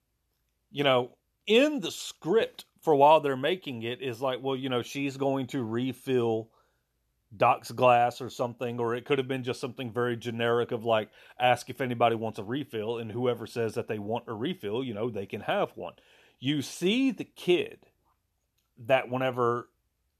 you know, in the script for while they're making it is like, well, you know, she's going to refill doc's glass or something or it could have been just something very generic of like ask if anybody wants a refill and whoever says that they want a refill you know they can have one you see the kid that whenever